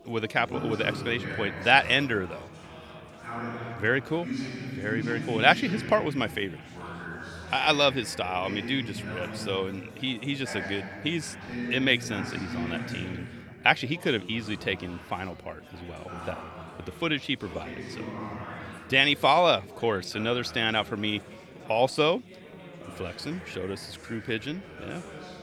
with a capital with the exclamation point. That ender though. Very cool. Very, very cool. And actually his part was my favorite. I, I love his style. I mean, dude just rips. So and he he's just a good he's it makes sense that he's on that team. And actually he could have easily taken final part as well with that with the footage he provided. So Danny Fala, of course, another standout for me also. I'm flexing. Showed us his crew pigeon. Yeah.